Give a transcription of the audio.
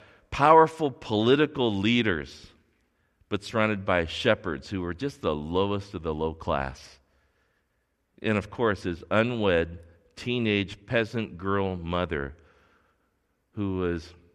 powerful political leaders. But surrounded by shepherds who were just the lowest of the low class. And of course, his unwed teenage peasant girl mother, who was